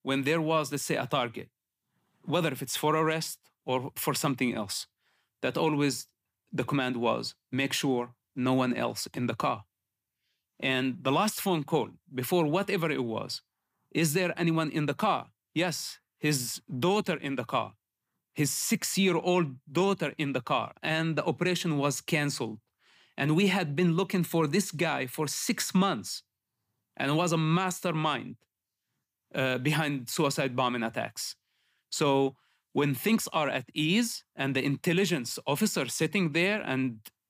when there was, let's say, a target, whether if it's for arrest or for something else, that always the command was make sure no one else in the car. And the last phone call, before whatever it was, is there anyone in the car? Yes, his daughter in the car, his six year old daughter in the car. And the operation was canceled. And we had been looking for this guy for six months and was a mastermind uh, behind suicide bombing attacks. So, when things are at ease and the intelligence officer sitting there and